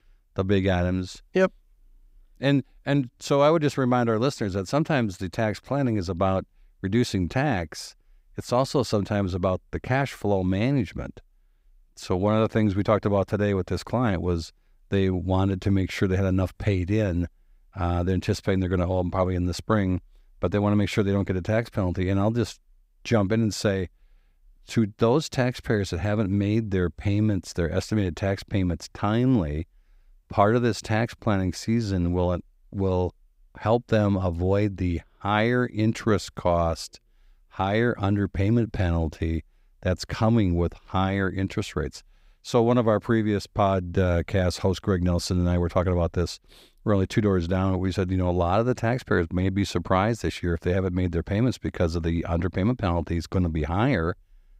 the big items yep and and so i would just remind our listeners that sometimes the tax planning is about reducing tax it's also sometimes about the cash flow management so one of the things we talked about today with this client was they wanted to make sure they had enough paid in uh, they're anticipating they're going to hold them probably in the spring but they want to make sure they don't get a tax penalty and i'll just jump in and say to those taxpayers that haven't made their payments their estimated tax payments timely part of this tax planning season will it will help them avoid the higher interest cost, higher underpayment penalty that's coming with higher interest rates. So one of our previous podcast uh, hosts, Greg Nelson, and I were talking about this. We're only two doors down. We said, you know, a lot of the taxpayers may be surprised this year if they haven't made their payments because of the underpayment penalty is going to be higher